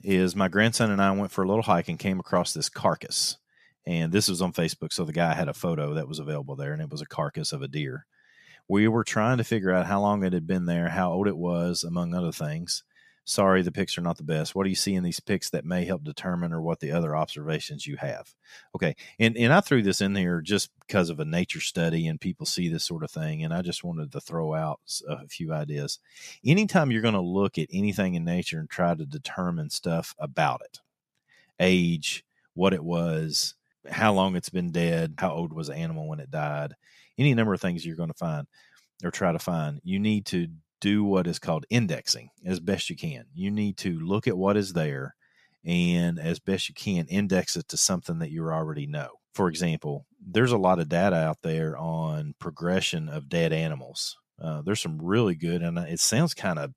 is my grandson and I went for a little hike and came across this carcass. And this was on Facebook. So, the guy had a photo that was available there and it was a carcass of a deer. We were trying to figure out how long it had been there, how old it was, among other things. Sorry, the pics are not the best. What do you see in these pics that may help determine or what the other observations you have? Okay. And, and I threw this in there just because of a nature study and people see this sort of thing. And I just wanted to throw out a few ideas. Anytime you're going to look at anything in nature and try to determine stuff about it age, what it was, how long it's been dead, how old was the animal when it died, any number of things you're going to find or try to find, you need to. Do what is called indexing as best you can. You need to look at what is there, and as best you can, index it to something that you already know. For example, there's a lot of data out there on progression of dead animals. Uh, there's some really good, and it sounds kind of